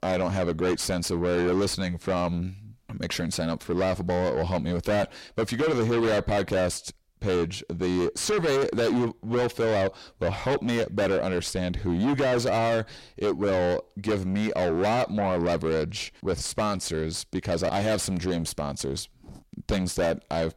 i don't have a great sense of where you're listening from make sure and sign up for laughable it will help me with that but if you go to the here we are podcast page the survey that you will fill out will help me better understand who you guys are it will give me a lot more leverage with sponsors because I have some dream sponsors things that I've